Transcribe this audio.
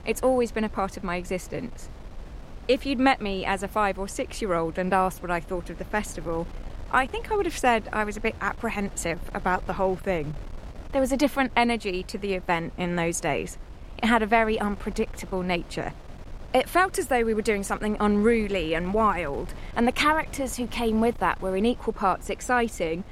It's always been a part of my existence. If you'd met me as a five or six year old and asked what I thought of the festival, I think I would have said I was a bit apprehensive about the whole thing. There was a different energy to the event in those days, it had a very unpredictable nature. It felt as though we were doing something unruly and wild, and the characters who came with that were in equal parts exciting